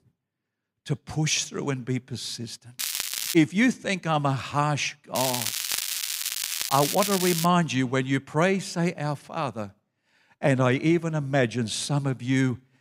to push through and be persistent if you think I'm a harsh god I want to remind you when you pray say our father and I even imagine some of you